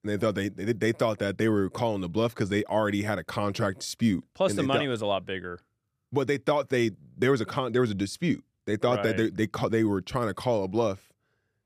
And they thought they they, they thought that they were calling the bluff cuz they already had a contract dispute. Plus the money thought, was a lot bigger. But they thought they there was a con, there was a dispute. They thought right. that they they call, they were trying to call a bluff